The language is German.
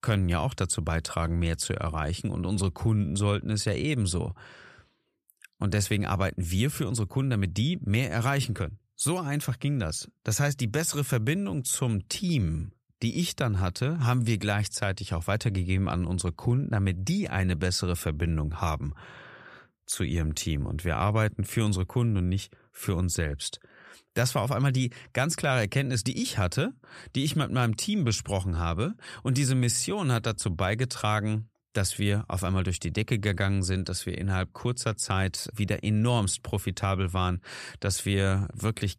können ja auch dazu beitragen, mehr zu erreichen. Und unsere Kunden sollten es ja ebenso. Und deswegen arbeiten wir für unsere Kunden, damit die mehr erreichen können. So einfach ging das. Das heißt, die bessere Verbindung zum Team, die ich dann hatte, haben wir gleichzeitig auch weitergegeben an unsere Kunden, damit die eine bessere Verbindung haben zu ihrem Team. Und wir arbeiten für unsere Kunden und nicht für uns selbst. Das war auf einmal die ganz klare Erkenntnis, die ich hatte, die ich mit meinem Team besprochen habe. Und diese Mission hat dazu beigetragen, dass wir auf einmal durch die Decke gegangen sind, dass wir innerhalb kurzer Zeit wieder enormst profitabel waren, dass wir wirklich